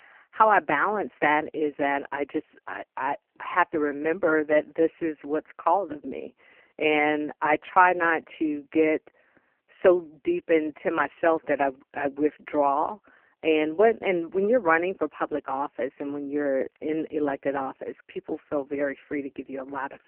how I balance that is that I just I, I have to remember that this is what's called of me. And I try not to get so deep into myself that I, I withdraw. And what and when you're running for public office and when you're in elected office, people feel very free to give you a lot of